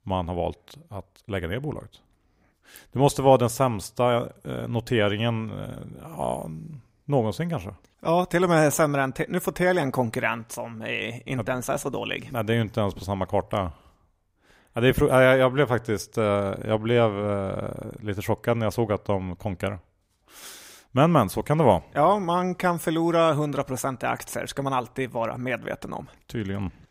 man har valt att lägga ner bolaget. Det måste vara den sämsta noteringen ja, någonsin kanske? Ja, till och med sämre än t- Nu får Telia en konkurrent som är inte ja, ens är så dålig. Nej, det är ju inte ens på samma karta. Ja, det är, jag blev faktiskt jag blev lite chockad när jag såg att de konkar. Men, men, så kan det vara. Ja, man kan förlora i aktier. Det ska man alltid vara medveten om. Tydligen.